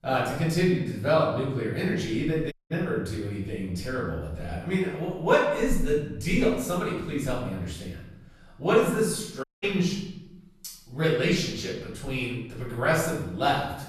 uh, to continue to develop nuclear energy. They, they never do anything terrible with that. I mean, what is the deal? Somebody please help me understand. What is this strange Relationship between the progressive left